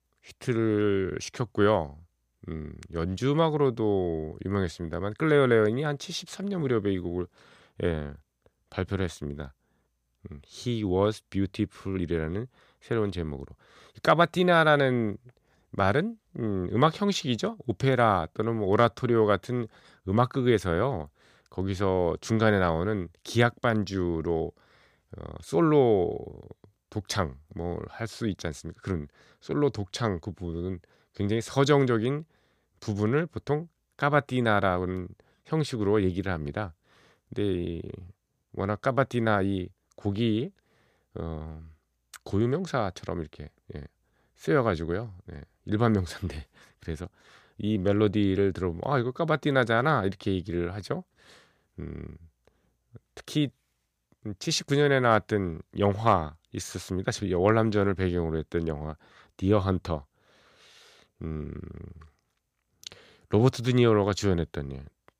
히트를 시켰고요. 음, 연주음악으로도 유명했습니다만 클레어 레온이 한 73년 무렵에 이 곡을 예, 발표를 했습니다 음, He was beautiful 이라는 새로운 제목으로 까바티나라는 말은 음, 음악 형식이죠 오페라 또는 뭐 오라토리오 같은 음악극에서요 거기서 중간에 나오는 기악 반주로 어, 솔로 독창뭐할수 있지 않습니까 그런 솔로 독창 그 부분은 굉장히 서정적인 부분을 보통 까바디나 라는 형식으로 얘기를 합니다 근데 이 워낙 까바디나이 곡이 어 고유명사처럼 이렇게 예 쓰여가지고요 예 일반 명사인데 그래서 이 멜로디를 들어보면 아 이거 까바디나잖아 이렇게 얘기를 하죠 음 특히 79년에 나왔던 영화 있었습니다 월남전을 배경으로 했던 영화 디어헌터 음 로버트 드니어로가 주연했던